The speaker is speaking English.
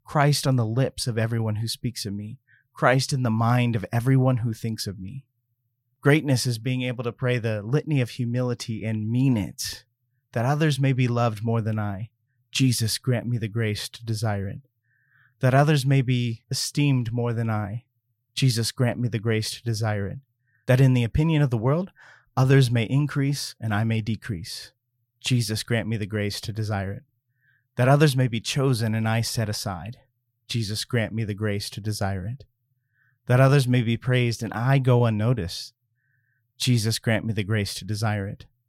Christ on the lips of everyone who speaks of me, Christ in the mind of everyone who thinks of me. Greatness is being able to pray the litany of humility and mean it. That others may be loved more than I. Jesus, grant me the grace to desire it. That others may be esteemed more than I. Jesus, grant me the grace to desire it. That in the opinion of the world, others may increase and I may decrease. Jesus, grant me the grace to desire it. That others may be chosen and I set aside. Jesus, grant me the grace to desire it. That others may be praised and I go unnoticed. Jesus, grant me the grace to desire it.